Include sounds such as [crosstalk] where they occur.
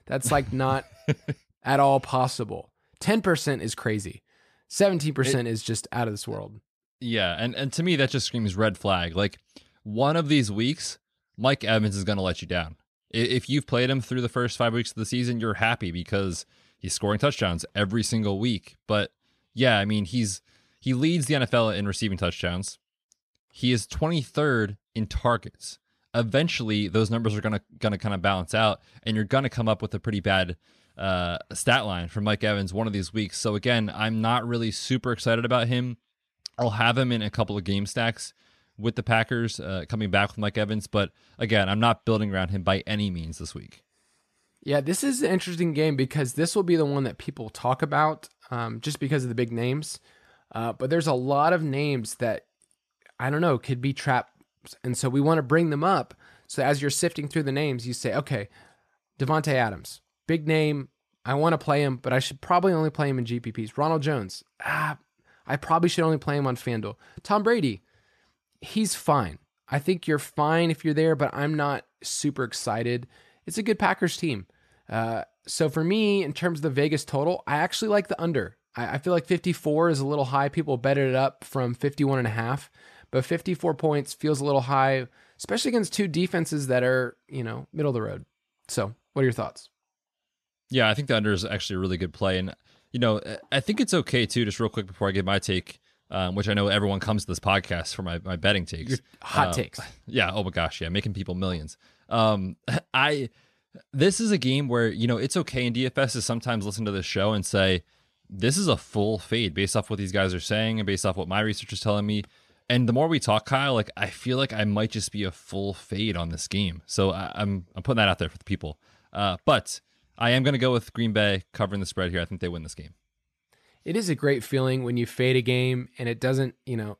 That's like not [laughs] at all possible. 10% is crazy. 17% it, is just out of this world. Yeah. And, and to me, that just screams red flag. Like one of these weeks, Mike Evans is going to let you down. If you've played him through the first five weeks of the season, you're happy because. He's scoring touchdowns every single week, but yeah, I mean, he's he leads the NFL in receiving touchdowns. He is 23rd in targets. Eventually, those numbers are gonna gonna kind of balance out, and you're gonna come up with a pretty bad uh, stat line for Mike Evans one of these weeks. So again, I'm not really super excited about him. I'll have him in a couple of game stacks with the Packers uh, coming back with Mike Evans, but again, I'm not building around him by any means this week. Yeah, this is an interesting game because this will be the one that people talk about um, just because of the big names. Uh, but there's a lot of names that, I don't know, could be trapped. And so we want to bring them up. So as you're sifting through the names, you say, okay, Devonte Adams, big name. I want to play him, but I should probably only play him in GPPs. Ronald Jones, ah, I probably should only play him on FanDuel. Tom Brady, he's fine. I think you're fine if you're there, but I'm not super excited. It's a good Packers team, uh. So for me, in terms of the Vegas total, I actually like the under. I, I feel like fifty-four is a little high. People betted it up from fifty-one and a half, but fifty-four points feels a little high, especially against two defenses that are, you know, middle of the road. So, what are your thoughts? Yeah, I think the under is actually a really good play. And you know, I think it's okay too. Just real quick before I give my take, um, which I know everyone comes to this podcast for my my betting takes, your hot um, takes. Yeah. Oh my gosh. Yeah, making people millions. Um, I. This is a game where you know it's okay, and DFS is sometimes listen to the show and say, "This is a full fade," based off what these guys are saying and based off what my research is telling me. And the more we talk, Kyle, like I feel like I might just be a full fade on this game. So I, I'm I'm putting that out there for the people. Uh, but I am gonna go with Green Bay covering the spread here. I think they win this game. It is a great feeling when you fade a game and it doesn't. You know,